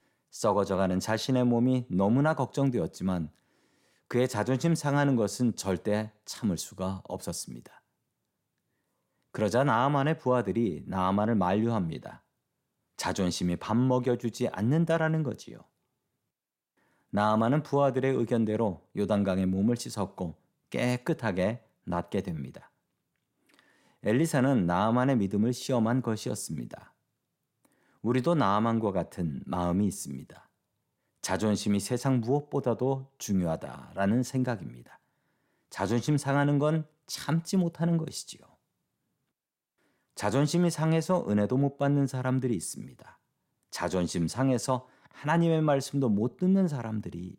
썩어져가는 자신의 몸이 너무나 걱정되었지만 그의 자존심 상하는 것은 절대 참을 수가 없었습니다. 그러자 나아만의 부하들이 나아만을 만류합니다. 자존심이 밥 먹여주지 않는다라는 거지요. 나아만은 부하들의 의견대로 요단강의 몸을 씻었고 깨끗하게 낫게 됩니다. 엘리사는 나만의 믿음을 시험한 것이었습니다. 우리도 나만과 같은 마음이 있습니다. 자존심이 세상 무엇보다도 중요하다라는 생각입니다. 자존심 상하는 건 참지 못하는 것이지요. 자존심이 상해서 은혜도 못 받는 사람들이 있습니다. 자존심 상해서 하나님의 말씀도 못 듣는 사람들이